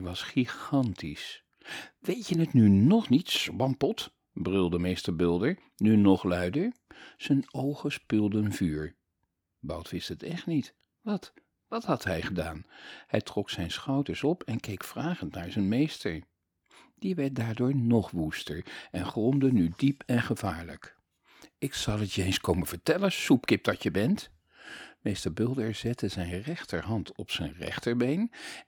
was gigantisch. Weet je het nu nog niet, zwampot? brulde meester Bulder, nu nog luider. Zijn ogen spulden vuur. Bout wist het echt niet. Wat? Wat had hij gedaan? Hij trok zijn schouders op en keek vragend naar zijn meester. Die werd daardoor nog woester en gromde nu diep en gevaarlijk. Ik zal het je eens komen vertellen, soepkip dat je bent. Meester Bulder zette zijn rechterhand op zijn rechterbeen